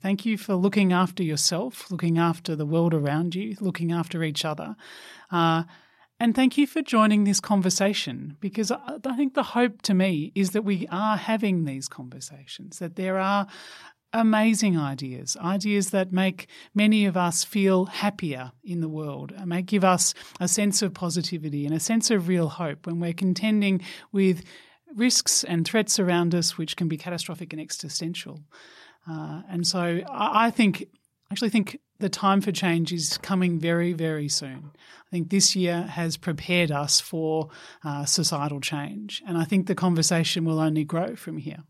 Thank you for looking after yourself, looking after the world around you, looking after each other. Uh, and thank you for joining this conversation because I think the hope to me is that we are having these conversations, that there are amazing ideas, ideas that make many of us feel happier in the world, and may give us a sense of positivity and a sense of real hope when we're contending with. Risks and threats around us, which can be catastrophic and existential, uh, and so I, I think, actually, think the time for change is coming very, very soon. I think this year has prepared us for uh, societal change, and I think the conversation will only grow from here.